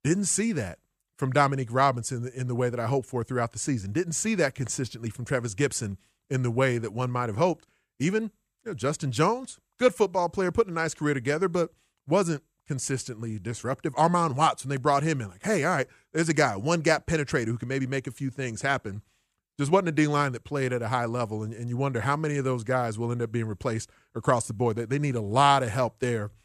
didn't see that from Dominique Robinson in the, in the way that I hope for throughout the season. Didn't see that consistently from Travis Gibson. In the way that one might have hoped. Even you know, Justin Jones, good football player, putting a nice career together, but wasn't consistently disruptive. Armand Watts, when they brought him in, like, hey, all right, there's a guy, one gap penetrator, who can maybe make a few things happen. Just wasn't a D-line that played at a high level. And, and you wonder how many of those guys will end up being replaced across the board. they, they need a lot of help there